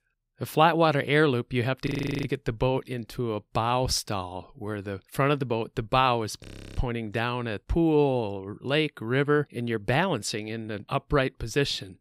The flat water air loop, you have to get the boat into a bow stall where the front of the boat, the bow is pointing down at pool, lake, river, and you're balancing in an upright position.